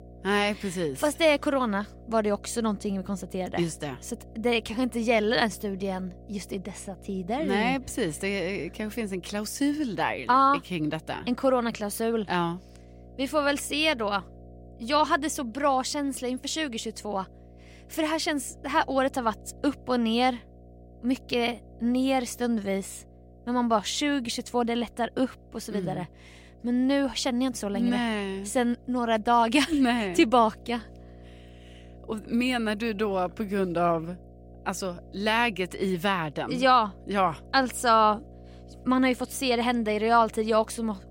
Nej, precis. Fast det är Corona var det också någonting vi konstaterade. Just det. Så det kanske inte gäller den studien just i dessa tider. Nej precis, det kanske finns en klausul där ja, kring detta. En coronaklausul ja. Vi får väl se då. Jag hade så bra känsla inför 2022. För det här, känns, det här året har varit upp och ner. Mycket ner stundvis. Men man bara 2022 det lättar upp och så vidare. Mm. Men nu känner jag inte så länge Sen några dagar Nej. tillbaka. Och menar du då på grund av alltså, läget i världen? Ja. ja, alltså man har ju fått se det hända i realtid. Jag har också,